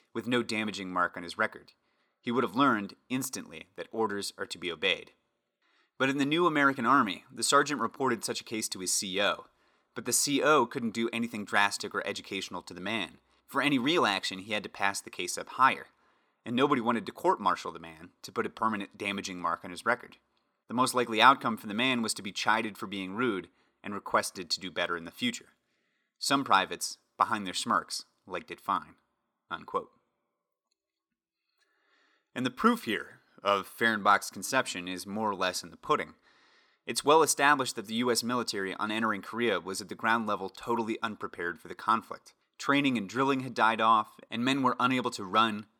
with no damaging mark on his record. He would have learned instantly that orders are to be obeyed. But in the new American army, the sergeant reported such a case to his CO. But the CO couldn't do anything drastic or educational to the man. For any real action, he had to pass the case up higher. And nobody wanted to court martial the man to put a permanent damaging mark on his record. The most likely outcome for the man was to be chided for being rude and requested to do better in the future. Some privates, behind their smirks, liked it fine. And the proof here of Fehrenbach's conception is more or less in the pudding. It's well established that the US military, on entering Korea, was at the ground level totally unprepared for the conflict. Training and drilling had died off, and men were unable to run,